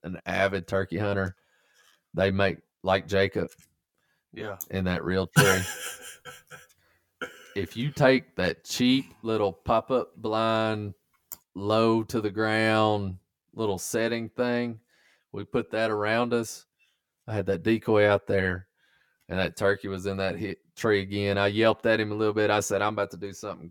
an avid turkey hunter they make like jacob yeah in that real tree If you take that cheap little pop up blind, low to the ground, little setting thing, we put that around us. I had that decoy out there, and that turkey was in that hit tree again. I yelped at him a little bit. I said, I'm about to do something